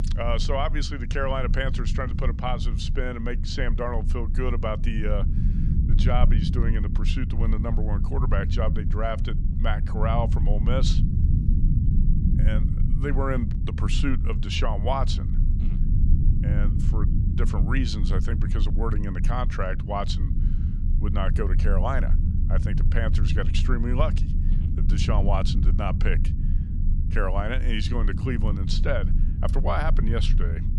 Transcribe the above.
so, obviously, the Carolina Panthers trying to put a positive spin and make Sam Darnold feel good about the. Uh, the job he's doing in the pursuit to win the number one quarterback job, they drafted Matt Corral from Ole Miss. And they were in the pursuit of Deshaun Watson. Mm-hmm. And for different reasons, I think because of wording in the contract, Watson would not go to Carolina. I think the Panthers got extremely lucky mm-hmm. that Deshaun Watson did not pick Carolina and he's going to Cleveland instead. After what happened yesterday,